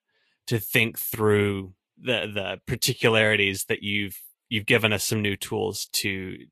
to think through the, the particularities that you've you've given us some new tools to